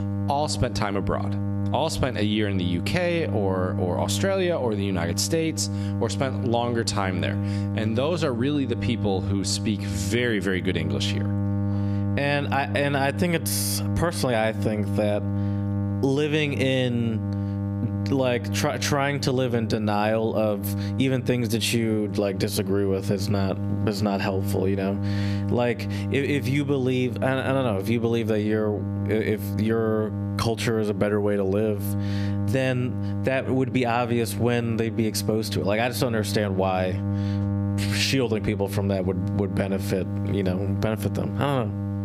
all spent time abroad. All spent a year in the UK or or Australia or the United States, or spent longer time there, and those are really the people who speak very very good English here. And I and I think it's personally I think that living in like trying to live in denial of even things that you like disagree with is not is not helpful, you know. Like if if you believe I don't know if you believe that you're if you're culture is a better way to live then that would be obvious when they'd be exposed to it like i just don't understand why shielding people from that would, would benefit you know benefit them i don't know